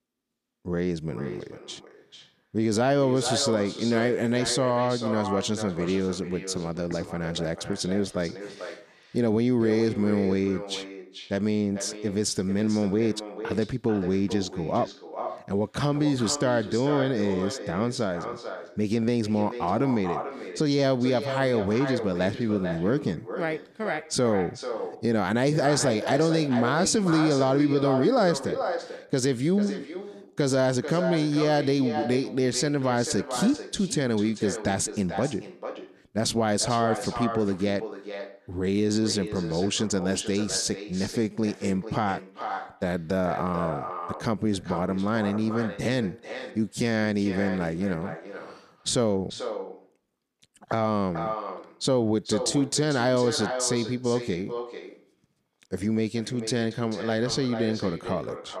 raise minimum wage. Because I always was like, you know, and I saw, you know, I was watching some videos with some other like financial experts, and it was like, you know, when you raise minimum wage, that means if it's the minimum wage, other people's wages go up, and what companies would start doing is downsizing, making things more automated. So yeah, we have higher wages, but less people are gonna be working. Right. Correct. So, you know, and I, I was like, I don't think massively a lot of people don't realize that because if you because as a company, yeah, they they they incentivize to keep two ten a week because that's in budget. That's why it's hard for people to get raises and promotions unless they significantly impact that the um, the company's bottom line. And even then, you can't even like you know. So, um, so with the two ten, I always say to people, okay, if you're making two ten, come like let's say you didn't go to college.